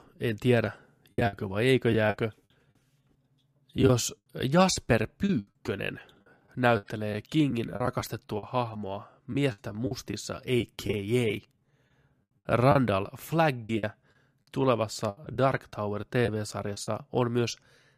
en tiedä jääkö vai eikö jääkö. Jos Jasper Pyykkönen näyttelee Kingin rakastettua hahmoa miestä mustissa a.k.a. Randall Flaggia tulevassa Dark Tower TV-sarjassa on myös